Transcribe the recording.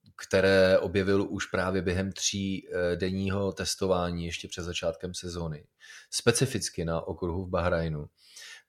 které objevilo už právě během tří denního testování ještě před začátkem sezóny specificky na okruhu v Bahrajnu.